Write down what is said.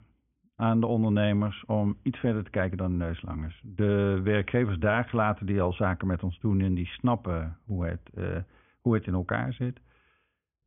aan de ondernemers, om iets verder te kijken dan de neuslangers. De werkgevers daar gelaten die al zaken met ons doen en die snappen hoe het, uh, hoe het in elkaar zit.